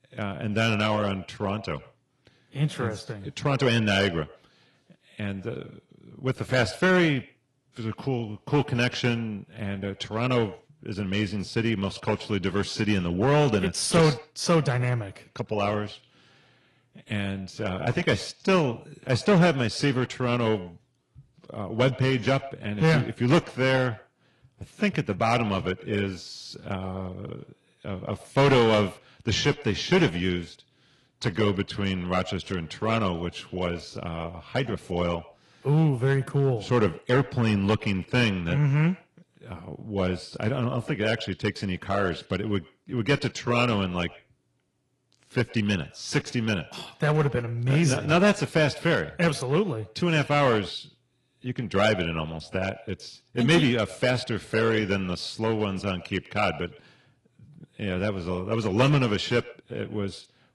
Uh, and then an hour on Toronto, interesting. And, uh, Toronto and Niagara, and uh, with the fast ferry, there's a cool cool connection. And uh, Toronto is an amazing city, most culturally diverse city in the world, and it's, it's so so dynamic. A couple hours, and uh, I think I still I still have my Saver Toronto uh, webpage up, and if, yeah. you, if you look there, I think at the bottom of it is uh, a, a photo of. The ship they should have used to go between Rochester and Toronto, which was uh, hydrofoil ooh very cool sort of airplane looking thing that mm-hmm. uh, was i don't I don't think it actually takes any cars, but it would it would get to Toronto in like fifty minutes sixty minutes oh, that would have been amazing uh, now, now that's a fast ferry, absolutely two and a half hours you can drive it in almost that it's it may be a faster ferry than the slow ones on Cape Cod, but yeah, that was a that was a lemon of a ship. It was